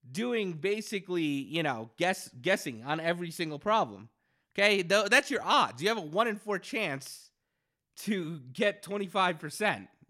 doing basically you know guess guessing on every single problem okay that's your odds you have a 1 in 4 chance to get